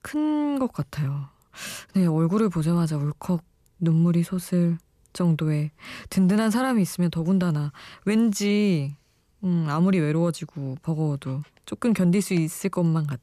큰것 같아요. 네, 얼굴을 보자마자 울컥 눈물이 솟을 정도의 든든한 사람이 있으면 더군다나 왠지 음 아무리 외로워지고 버거워도 조금 견딜 수 있을 것만